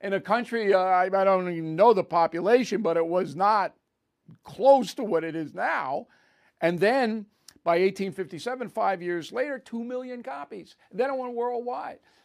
In a country, uh, I don't even know the population, but it was not close to what it is now. And then by 1857, five years later, 2 million copies. And then it went worldwide.